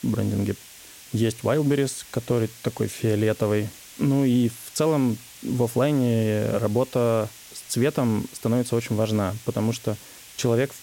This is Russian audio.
брендинга. Есть Wildberries, который такой фиолетовый. Ну и в целом в офлайне работа с цветом становится очень важна, потому что человек в